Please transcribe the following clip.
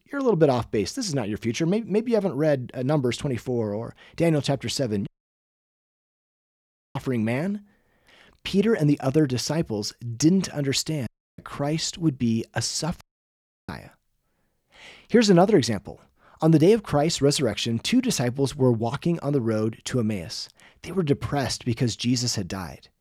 you're a little bit off base. This is not your future. Maybe, maybe you haven't read Numbers 24 or Daniel chapter 7. You're suffering man. Peter and the other disciples didn't understand that Christ would be a suffering Messiah. Here's another example. On the day of Christ's resurrection, two disciples were walking on the road to Emmaus. They were depressed because Jesus had died.